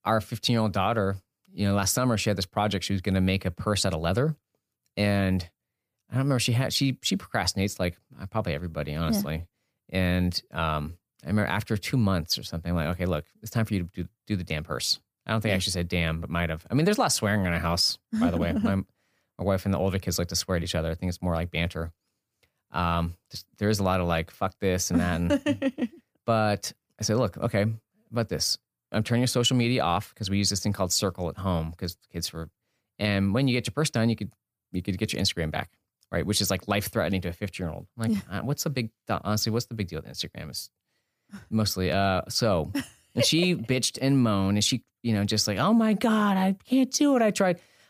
Our 15 year old daughter, you know, last summer, she had this project. She was going to make a purse out of leather. And I don't remember. She had she, she procrastinates like probably everybody, honestly. Yeah. And um, I remember after two months or something, I'm like, okay, look, it's time for you to do, do the damn purse. I don't think yeah. I actually said damn, but might have. I mean, there's a lot of swearing in our house, by the way. my, my wife and the older kids like to swear at each other. I think it's more like banter. Um, just, there is a lot of like fuck this and that, and, but I said, look, okay, about this. I'm turning your social media off because we use this thing called Circle at home because kids were, and when you get your purse done, you could you could get your Instagram back, right? Which is like life threatening to a 50 year old. Like, yeah. uh, what's the big th- honestly? What's the big deal with Instagram? Is mostly uh so. and She bitched and moaned, and she, you know, just like, "Oh my god, I can't do it! I tried,